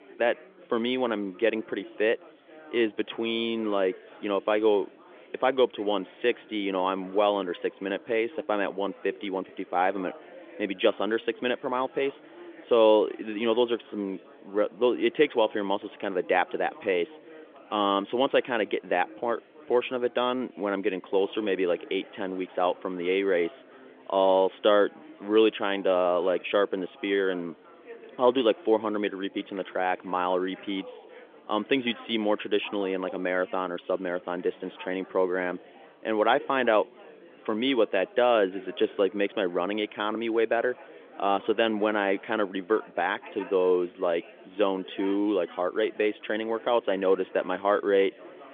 that for me when I'm getting pretty fit is between like you know if I go if I go up to 160 you know I'm well under six minute pace if I'm at 150 155 I'm at Maybe just under six minute per mile pace. So you know those are some. It takes well for your muscles to kind of adapt to that pace. Um, so once I kind of get that part portion of it done, when I'm getting closer, maybe like eight ten weeks out from the A race, I'll start really trying to like sharpen the spear, and I'll do like 400 meter repeats in the track, mile repeats, um, things you'd see more traditionally in like a marathon or sub marathon distance training program. And what I find out for me what that does is it just like makes my running economy way better uh, so then when i kind of revert back to those like zone 2 like heart rate based training workouts i notice that my heart rate